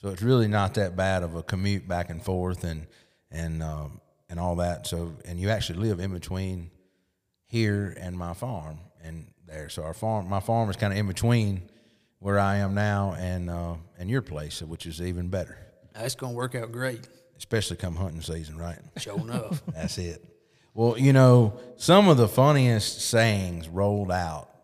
it's really not that bad of a commute back and forth and and um, and all that so and you actually live in between here and my farm and there so our farm my farm is kind of in between where I am now and uh, and your place which is even better. That's gonna work out great, especially come hunting season right showing sure up that's it. Well, you know some of the funniest sayings rolled out